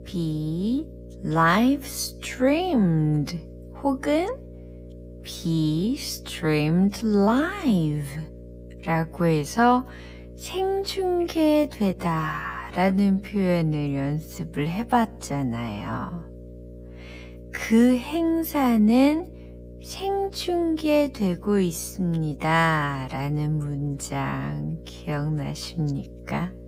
be live streamed. 혹은 be streamed live. 라고 해서 생중계되다. 라는 표현을 연습을 해봤잖아요. 그 행사는 생중계되고 있습니다. 라는 문장 기억나십니까?